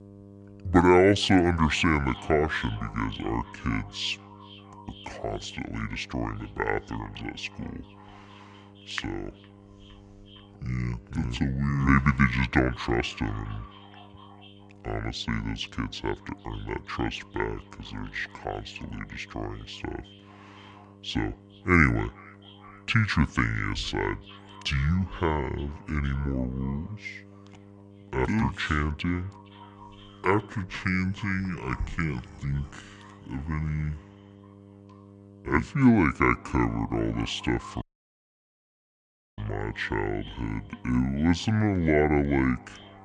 but i also understand the caution because our kids are constantly destroying the bathrooms at school so yeah that's yeah, a weird maybe they just don't trust them and honestly those kids have to earn that trust back because they're just constantly destroying stuff so anyway teacher thingy aside do you have any more rules after it's, chanting after chanting i can't think of any like, I feel like I covered all this stuff from my childhood. It wasn't a lot of like